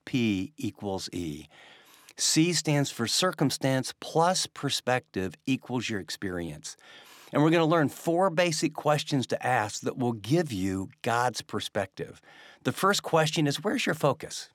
p equals e c stands for circumstance plus perspective equals your experience And we're going to learn four basic questions to ask that will give you God's perspective. The first question is Where's your focus?